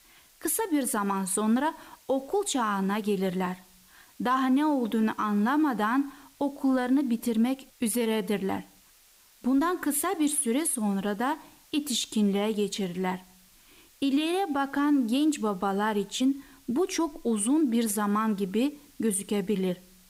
Kısa bir zaman sonra okul çağına gelirler. Daha ne olduğunu anlamadan okullarını bitirmek üzeredirler. Bundan kısa bir süre sonra da itişkinliğe geçerler. İlere bakan genç babalar için bu çok uzun bir zaman gibi gözükebilir.